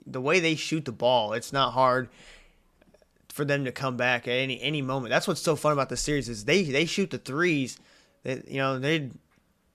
the way they shoot the ball it's not hard for them to come back at any any moment that's what's so fun about the series is they, they shoot the threes that, you know they